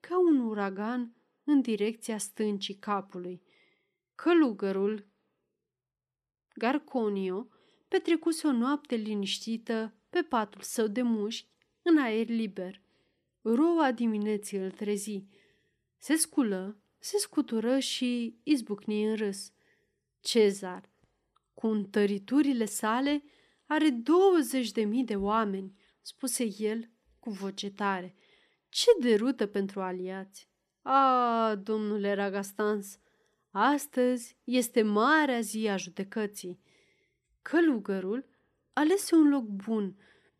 ca un uragan în direcția stâncii capului. Călugărul Garconio petrecuse o noapte liniștită pe patul său de mușchi în aer liber. Roa dimineții îl trezi. Se sculă, se scutură și izbucni în râs. Cezar, cu întăriturile sale, are douăzeci de mii de oameni, spuse el cu voce tare. Ce derută pentru aliați! Ah, domnule Ragastans, astăzi este Marea Zi a Judecății! Călugărul alese un loc bun